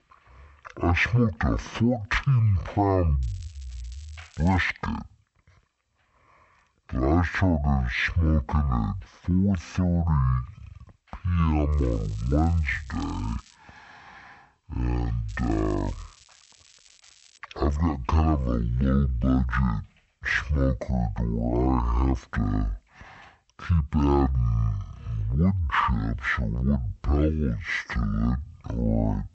I smoked a fourteen-pound brisket that I started smoking at 4:30 p.m. on Wednesday, and. Uh, i've got kind of a low budget smoker to where i have to keep adding wood chips or wood pellets to it or it